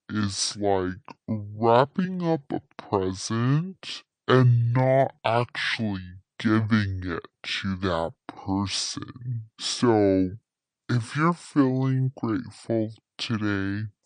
is like wrapping up a present and not actually giving it to that person. So, if you're feeling grateful today